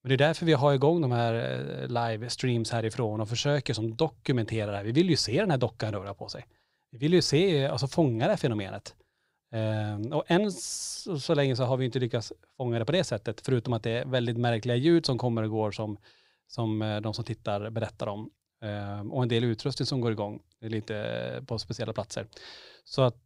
Och det är därför vi har igång de här live streams härifrån och försöker som dokumenterar det här. Vi vill ju se den här dockan röra på sig. Vi vill ju se, alltså fånga det här fenomenet. Eh, och än så, så länge så har vi inte lyckats fånga det på det sättet, förutom att det är väldigt märkliga ljud som kommer och går som, som de som tittar berättar om. Eh, och en del utrustning som går igång lite på speciella platser. Så att,